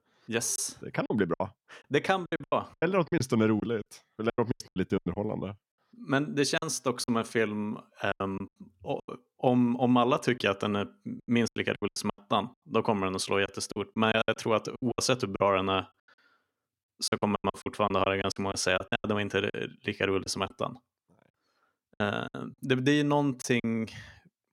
Yes. Det kan nog bli bra. Det kan bli bra. Eller åtminstone roligt. Eller åtminstone lite underhållande. Men det känns dock som en film. Um, och, om, om alla tycker att den är minst lika rolig som ettan. Då kommer den att slå jättestort. Men jag tror att oavsett hur bra den är. Så kommer man fortfarande höra ganska många och säga att Nej, den var inte lika roliga som ettan. Uh, det, det är någonting